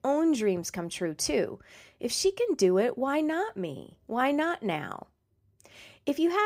own dreams come true too. If she can do it, why not me? Why not now? If you